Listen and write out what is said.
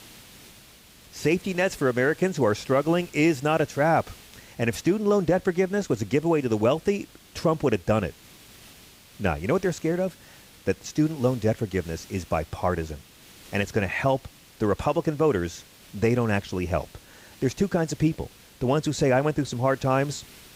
Safety nets for Americans who are struggling is not a trap. And if student loan debt forgiveness was a giveaway to the wealthy, Trump would have done it. Now, you know what they're scared of? That student loan debt forgiveness is bipartisan. And it's gonna help the Republican voters, they don't actually help. There's two kinds of people. The ones who say, I went through some hard times,